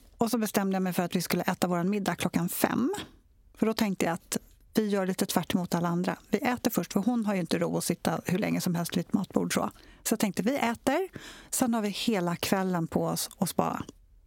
och så bestämde jag mig för att vi skulle äta vår middag klockan fem. För då tänkte jag att vi gör lite tvärt emot alla andra. Vi äter först, för hon har ju inte ro att sitta hur länge som helst vid ett matbord. Så, så jag tänkte vi äter, sen har vi hela kvällen på oss och spa.